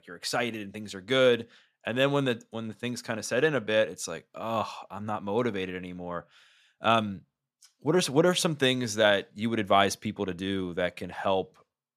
you're excited and things are good. And then when the when the things kind of set in a bit, it's like, oh, I'm not motivated anymore. Um what are what are some things that you would advise people to do that can help